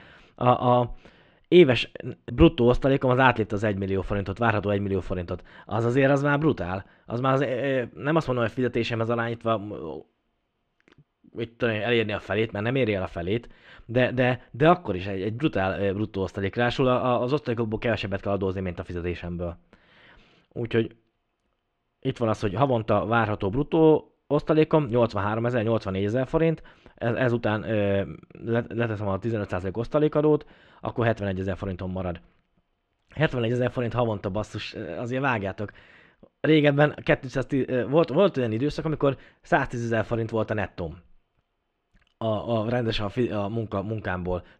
A, a éves bruttó osztalékom az átlét az 1 millió forintot, várható 1 millió forintot. Az azért az már brutál. Az már nem azt mondom, hogy a fizetésem az alányítva elérni a felét, mert nem érje el a felét, de, de, de akkor is egy, egy brutál bruttó osztalék. Rásul az osztalékokból kevesebbet kell adózni, mint a fizetésemből. Úgyhogy itt van az, hogy havonta várható bruttó osztalékom, 83 ezer, 84 forint, ez, ezután ö, leteszem a 15%-os adót, akkor 71 ezer forinton marad. 71 ezer forint havonta basszus, azért vágjátok. Régebben 200, volt volt olyan időszak, amikor 110 ezer forint volt a nettóm. A, a rendes a, fi, a munka munkámból